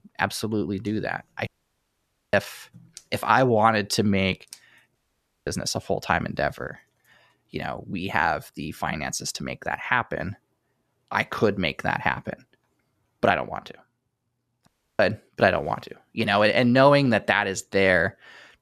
absolutely do that i if if i wanted to make the business a full time endeavor you know we have the finances to make that happen I could make that happen but I don't want to. could, but I don't want to. You know, and knowing that that is there